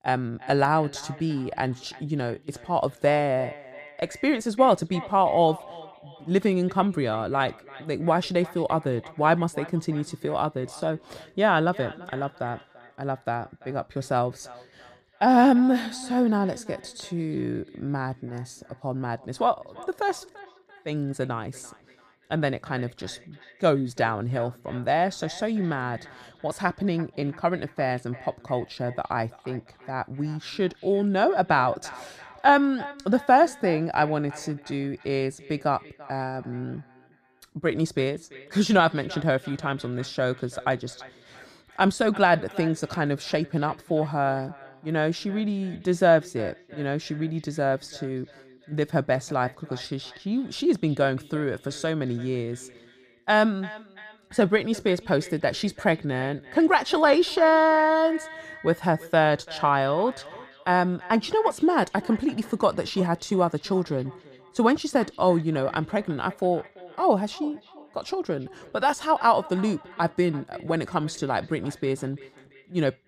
Um, allowed to be, and sh- you know, it's part of their experience as well to be part of living in Cumbria. Like, they, why should they feel othered? Why must they continue to feel othered? So, yeah, I love it. I love that. I love that. Big up yourselves. Um. So now let's get to madness upon madness. Well, the first things are nice, and then it kind of just goes downhill from there so show you mad what's happening in current affairs and pop culture that i think that we should all know about um the first thing i wanted to do is big up um, britney spears because you know i've mentioned her a few times on this show because i just i'm so glad that things are kind of shaping up for her you know she really deserves it you know she really deserves to live her best life because she, she she's been going through it for so many years um so Britney Spears posted that she's pregnant. Congratulations with her third child. Um and you know what's mad? I completely forgot that she had two other children. So when she said, "Oh, you know, I'm pregnant," I thought, "Oh, has she got children?" But that's how out of the loop I've been when it comes to like Britney Spears and, you know,